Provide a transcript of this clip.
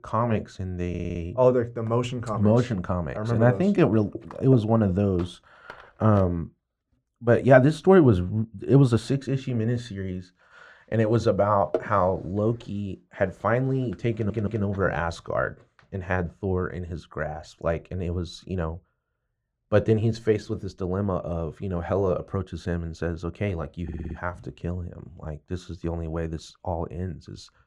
comics and they. Oh, the, the motion comics. Motion comics. I and those. I think it, re, it was one of those. Um But yeah, this story was, it was a six issue miniseries and it was about how Loki had finally taken over Asgard and had Thor in his grasp. Like, and it was, you know but then he's faced with this dilemma of you know Hela approaches him and says okay like you have to kill him like this is the only way this all ends is